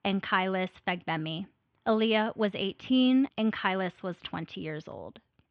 and Kylas Fegbemi. Aliyah was 18 and Kylas was 20 years old.